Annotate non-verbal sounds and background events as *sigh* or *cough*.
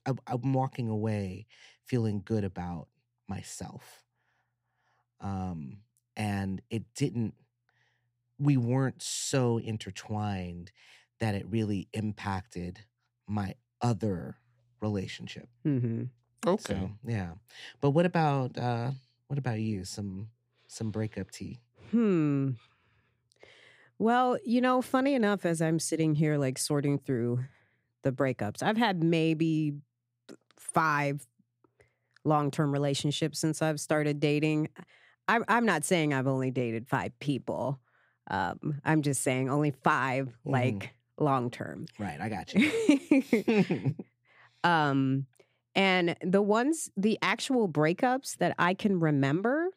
I'm walking away feeling good about myself. Um, and it didn't. We weren't so intertwined. That it really impacted my other relationship. Mm-hmm. Okay, so, yeah. But what about uh, what about you? Some some breakup tea. Hmm. Well, you know, funny enough, as I'm sitting here like sorting through the breakups I've had, maybe five long-term relationships since I've started dating. I'm not saying I've only dated five people. Um, I'm just saying only five, like. Mm-hmm long term. Right, I got you. *laughs* *laughs* um and the ones the actual breakups that I can remember,